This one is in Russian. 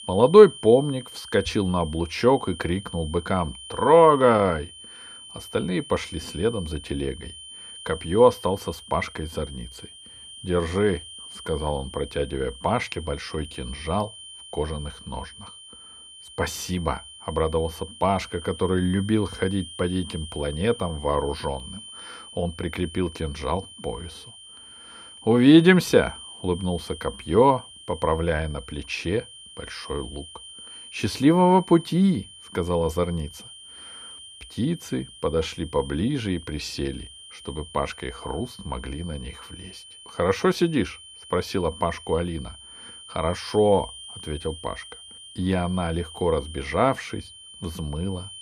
Молодой помник вскочил на облучок и крикнул быкам «Трогай!» Остальные пошли следом за телегой. Копье остался с Пашкой зорницей. «Держи», — сказал он, протягивая Пашке большой кинжал в кожаных ножнах. «Спасибо», — обрадовался Пашка, который любил ходить по диким планетам вооруженным. Он прикрепил кинжал к поясу. «Увидимся», — улыбнулся Копье, поправляя на плече большой лук. «Счастливого пути», — сказала зорница птицы подошли поближе и присели, чтобы Пашка и Хруст могли на них влезть. — Хорошо сидишь? — спросила Пашку Алина. — Хорошо, — ответил Пашка. И она, легко разбежавшись, взмыла